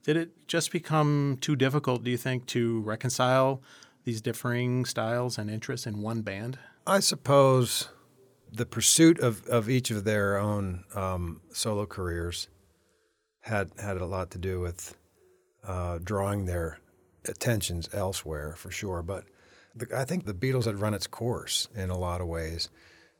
Did it just become too difficult? Do you think to reconcile these differing styles and interests in one band? I suppose the pursuit of, of each of their own um, solo careers had had a lot to do with uh, drawing their attentions elsewhere, for sure. But I think the Beatles had run its course in a lot of ways.